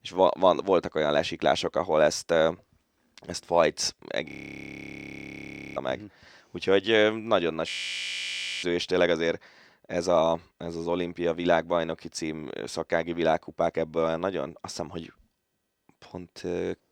és va, van, voltak olyan lesiklások, ahol ezt, ezt Fajc egész csinálta meg. Hmm. Úgyhogy nagyon nagy síző, és tényleg azért ez, a, ez az olimpia világbajnoki cím szakági világkupák ebből nagyon azt hiszem, hogy pont ö,